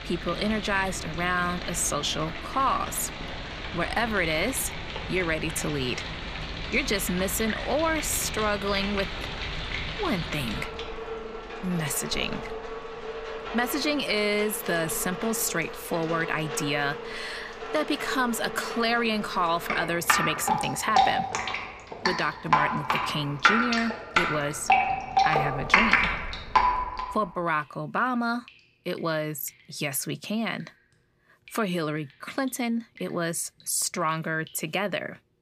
people energized around a social cause. Wherever it is, you're ready to lead. You're just missing or struggling with one thing messaging. Messaging is the simple, straightforward idea that becomes a clarion call for others to make some things happen with Dr. Martin Luther King Jr. it was i have a dream for Barack Obama it was yes we can for Hillary Clinton it was stronger together